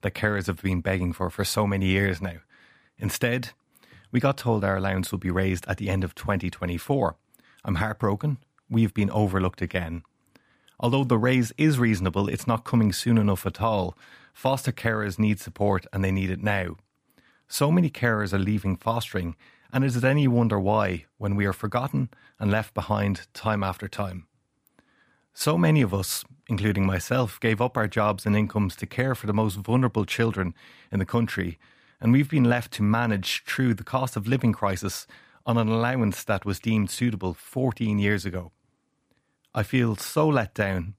that carers have been begging for for so many years now. Instead, we got told our allowance will be raised at the end of 2024. I'm heartbroken. We've been overlooked again. Although the raise is reasonable, it's not coming soon enough at all. Foster carers need support and they need it now. So many carers are leaving fostering and is it any wonder why, when we are forgotten and left behind time after time? So many of us, including myself, gave up our jobs and incomes to care for the most vulnerable children in the country, and we've been left to manage through the cost of living crisis on an allowance that was deemed suitable 14 years ago. I feel so let down